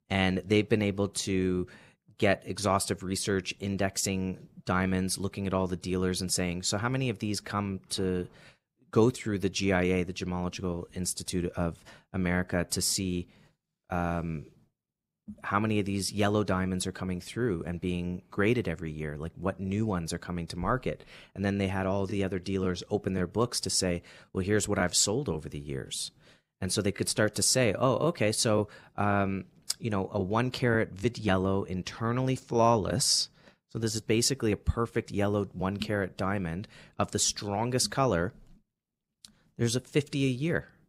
and they've been able to get exhaustive research indexing diamonds, looking at all the dealers and saying, so how many of these come to go through the GIA, the Gemological Institute of America, to see. Um, how many of these yellow diamonds are coming through and being graded every year like what new ones are coming to market and then they had all the other dealers open their books to say well here's what i've sold over the years and so they could start to say oh okay so um you know a one carat vid yellow internally flawless so this is basically a perfect yellow one carat diamond of the strongest color there's a 50 a year